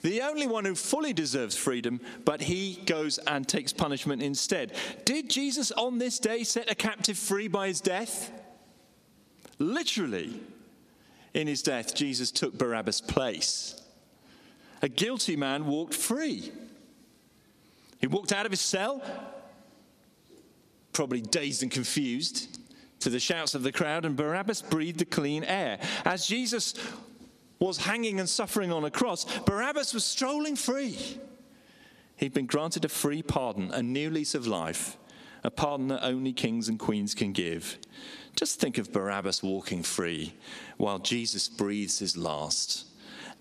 the only one who fully deserves freedom, but he goes and takes punishment instead. Did Jesus on this day set a captive free by his death? Literally, in his death, Jesus took Barabbas' place. A guilty man walked free, he walked out of his cell. Probably dazed and confused to the shouts of the crowd, and Barabbas breathed the clean air. As Jesus was hanging and suffering on a cross, Barabbas was strolling free. He'd been granted a free pardon, a new lease of life, a pardon that only kings and queens can give. Just think of Barabbas walking free while Jesus breathes his last,